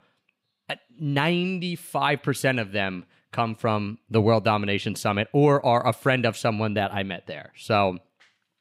ninety five percent of them come from the World Domination Summit or are a friend of someone that I met there. So